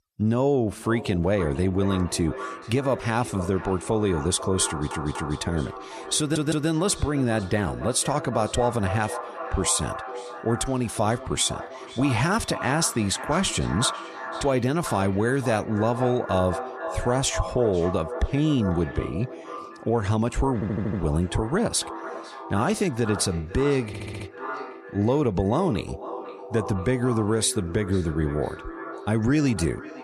No freaking way are they willing to give up half of their portfolio this close to retirement. So then let's bring that down. Let's talk about 12.5% or 25%. We have to ask these questions to identify where that level of threshold of pain would be or how much we're willing to risk. Now, I think that it's a big load of baloney that the bigger the risk, the bigger the reward. I really do.